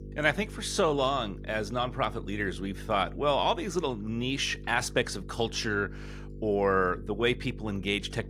And I think for so long as nonprofit leaders, we've thought, well, all these little niche aspects of culture or the way people engage